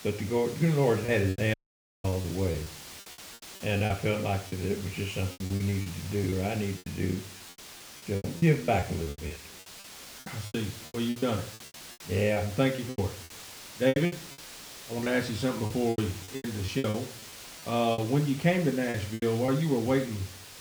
But the good Lord's had his hand all the way. And I felt like that it was just something we needed to do, or I need to do, to give back a little bit. I see. Well, you've done it. Yeah. And thank you for it, David. I want to ask you something before we end the show. Uh, when you came to Nashville, while you were waiting